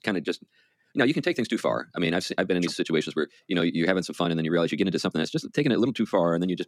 kind of just, you know, you can take things too far. I mean, I've I've been in these situations where you know you're having some fun, and then you realize you get into something that's just taking it a little too far, and then you